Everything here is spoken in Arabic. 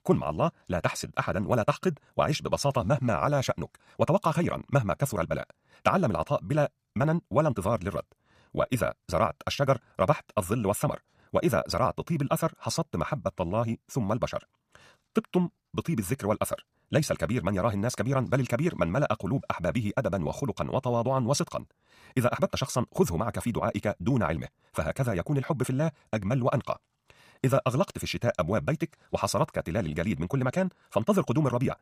كن مع الله لا تحسد أحداً ولا تحقد وعش ببساطة مهما على شأنك وتوقع خيرا مهما كثر البلاء تعلم العطاء بلا منن ولا انتظار للرد وإذا زرعت الشجر ربحت الظل والثمر وإذا زرعت طيب الأثر حصدت محبة الله ثم البشر طبتم بطيب الذكر والأثر ليس الكبير من يراه الناس كبيرا بل الكبير من ملا قلوب احبابه ادبا وخلقا وتواضعا وصدقا اذا احببت شخصا خذه معك في دعائك دون علمه فهكذا يكون الحب في الله اجمل وانقى اذا اغلقت في الشتاء ابواب بيتك وحاصرتك تلال الجليد من كل مكان فانتظر قدوم الربيع